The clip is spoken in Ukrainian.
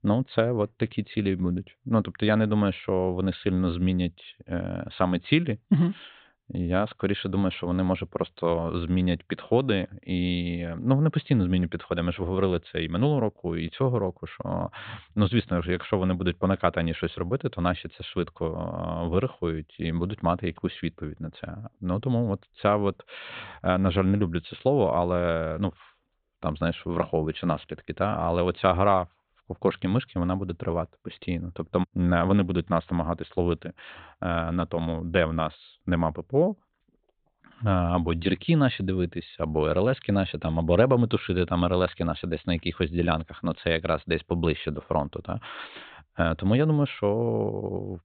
Ну це от такі цілі будуть. Ну тобто, я не думаю, що вони сильно змінять саме цілі. <с------------------------------------------------------------------------------------------------------------------------------------------------------------------------------------------------------------------------------------------------------------------------------------------------------> Я скоріше думаю, що вони може просто змінять підходи. І ну, вони постійно змінюють підходи. Ми ж говорили це і минулого року, і цього року. що, Ну, звісно якщо вони будуть понакатані щось робити, то наші це швидко вирахують і будуть мати якусь відповідь на це. Ну тому, от ця, от, на жаль, не люблю це слово, але ну там, знаєш, враховуючи наслідки, але оця гра кошки мишки вона буде тривати постійно. Тобто, вони будуть нас намагатись ловити на тому, де в нас нема ППО. Або дірки наші дивитись, або РЛСки наші, там, або ребами тушити. Там РЛСки наші десь на якихось ділянках, але це якраз десь поближче до фронту. Та? Тому я думаю, що,